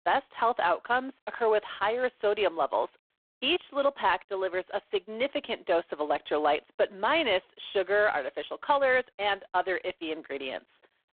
best health outcomes occur with higher sodium levels. Each little pack delivers a significant dose of electrolytes, but minus sugar, artificial colors, and other iffy ingredients.